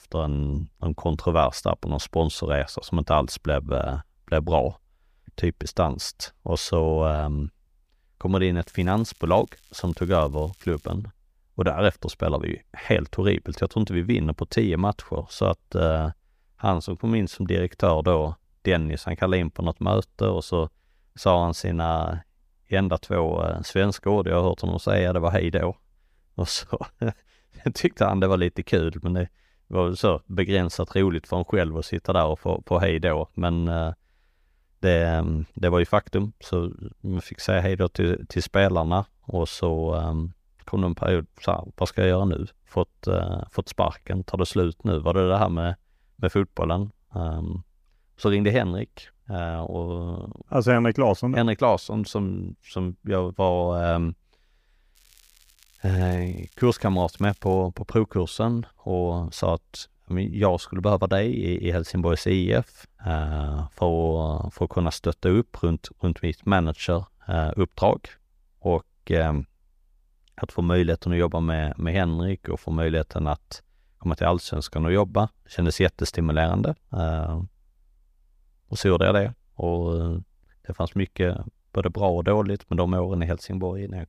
en, en kontrovers där på någon sponsorresa som inte alls blev blev bra. Typiskt anst. Och så um, kommer det in ett finansbolag som tog över klubben och därefter spelar vi helt horribelt. Jag tror inte vi vinner på tio matcher så att uh, han som kom in som direktör då, Dennis, han kallade in på något möte och så sa han sina enda två uh, svenska ord. Jag har hört honom säga det var hej då. Och så jag tyckte han det var lite kul, men det var så begränsat roligt för en själv att sitta där och få, få hej då. Men det, det, var ju faktum så man fick säga hej då till, till spelarna och så kom det en period så här, vad ska jag göra nu? Fått, fått sparken, tar det slut nu? Vad det det här med, med fotbollen? Så ringde Henrik. Och, alltså Henrik Larsson? Henrik Larsson som, som jag var Eh, kurskamrat med på, på provkursen och sa att jag skulle behöva dig i, i Helsingborgs IF eh, för, att, för att kunna stötta upp runt, runt mitt manager-uppdrag. Eh, och eh, att få möjligheten att jobba med, med Henrik och få möjligheten att komma till Allsvenskan och jobba det kändes jättestimulerande. Eh, och så gjorde jag det. Och det fanns mycket både bra och dåligt med de åren i Helsingborg innan